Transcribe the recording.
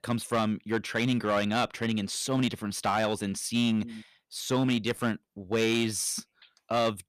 comes from your training growing up, training in so many different styles and seeing mm-hmm. so many different ways of